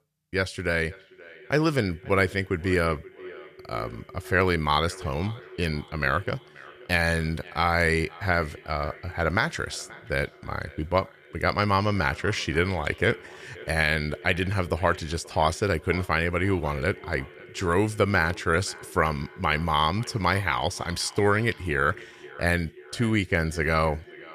yesterday. I live in what I think would be a um, a fairly modest home in America, and I have uh, had a mattress that my we bought. We got my mom a mattress. She didn't like it. And I didn't have the heart to just toss it. I couldn't find anybody who wanted it. I drove the mattress from my mom to my house. I'm storing it here. And two weekends ago,